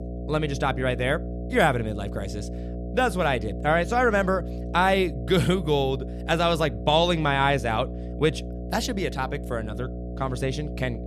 let me just stop you right there you're having a midlife crisis that's what i did all right so i remember i googled as i was like bawling my eyes out which that should be a topic for another conversation can